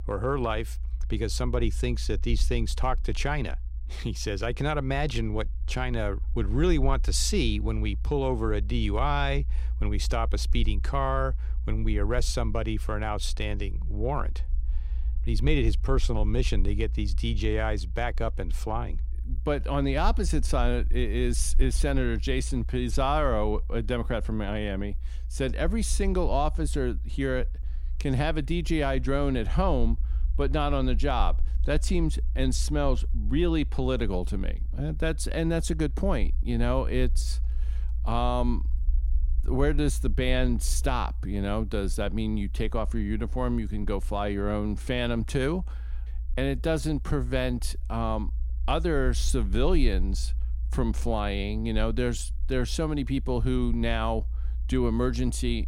or her life because somebody thinks that these things talk to china. He says, I cannot imagine what China would really want to see when we pull over a DUI, when we stop a speeding car, when we arrest somebody for an outstanding warrant. But he's made it his personal mission to get these DJIs back up and flying. But on the opposite side is is Senator Jason Pizarro, a Democrat from Miami, said every single officer here can have a DJI drone at home but not on the job. That seems and smells really political to me. That's, and that's a good point. You know, it's um, where does the ban stop? You know, does that mean you take off your uniform? You can go fly your own Phantom too, And it doesn't prevent um, other civilians from flying. You know, there's there are so many people who now do emergency